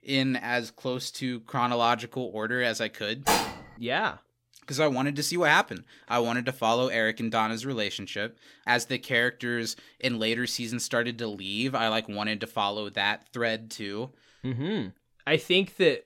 in as close to chronological order as i could yeah because i wanted to see what happened i wanted to follow eric and donna's relationship as the characters in later seasons started to leave i like wanted to follow that thread too mm-hmm. i think that